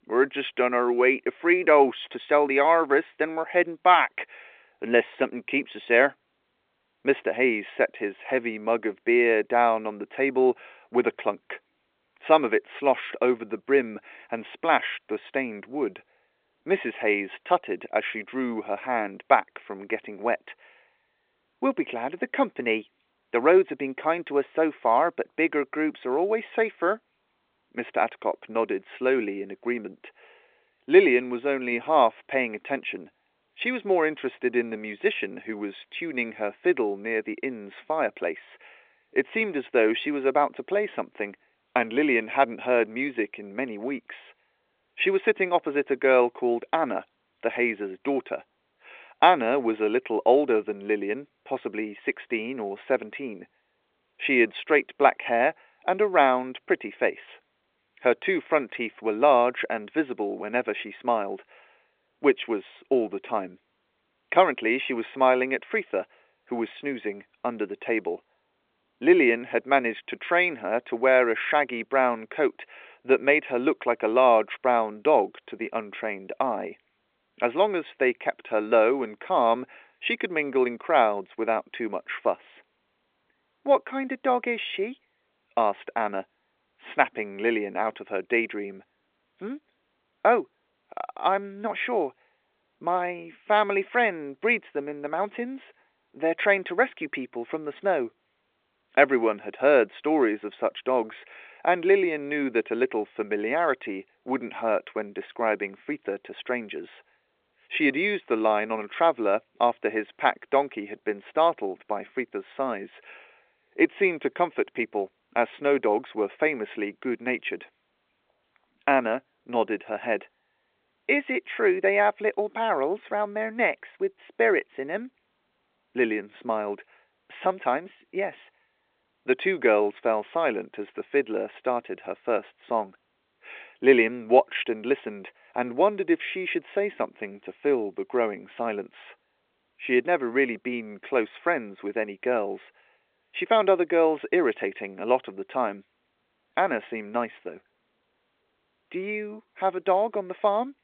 We're just on our way to Fridos to sell the harvest, then we're heading back, unless something keeps us there. Mr Hayes set his heavy mug of beer down on the table with a clunk some of it sloshed over the brim and splashed the stained wood Mrs Hayes tutted as she drew her hand back from getting wet We'll be glad of the company the roads have been kind to us so far but bigger groups are always safer Mr Attock nodded slowly in agreement Lillian was only half paying attention she was more interested in the musician who was tuning her fiddle near the inn's fireplace it seemed as though she was about to play something and lillian hadn't heard music in many weeks. she was sitting opposite a girl called anna the hazer's daughter anna was a little older than lillian possibly sixteen or seventeen she had straight black hair and a round pretty face her two front teeth were large and visible whenever she smiled. Which was all the time. Currently, she was smiling at fritha who was snoozing under the table. Lillian had managed to train her to wear a shaggy brown coat that made her look like a large brown dog to the untrained eye. As long as they kept her low and calm, she could mingle in crowds without too much fuss. What kind of dog is she? Asked Anna, snapping Lillian out of her daydream. Hm. Oh. I'm not sure. My family friend breeds them in the mountains. They're trained to rescue people from the snow. Everyone had heard stories of such dogs, and Lillian knew that a little familiarity wouldn't hurt when describing Fritha to strangers. She had used the line on a traveller after his pack donkey had been startled by Fritha's size. It seemed to comfort people, as snow dogs were famously good-natured. Anna nodded her head. Is it true they have little barrels round their necks with spirits in them? Lillian smiled. Sometimes, yes. The two girls fell silent as the fiddler started her first song. Lillian watched and listened, and wondered if she should say something to fill the growing silence. She had never really been close friends with any girls. She found other girls irritating a lot of the time. Anna seemed nice, though. Do you have a dog on the farm?